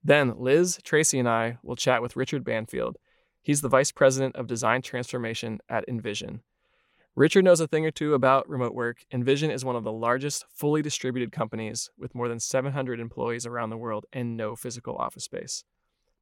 Then, Liz, Tracy, and I will chat with Richard Banfield. He's the Vice President of Design Transformation at Envision. Richard knows a thing or two about remote work, and Vision is one of the largest fully distributed companies with more than 700 employees around the world and no physical office space.